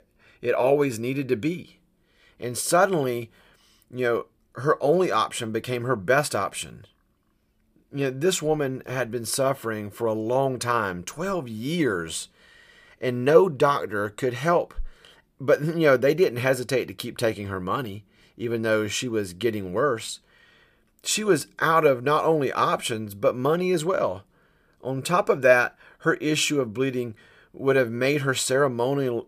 it always needed to be and suddenly you know her only option became her best option. You know, this woman had been suffering for a long time twelve years and no doctor could help but you know they didn't hesitate to keep taking her money. Even though she was getting worse, she was out of not only options but money as well. On top of that, her issue of bleeding would have made her ceremonial,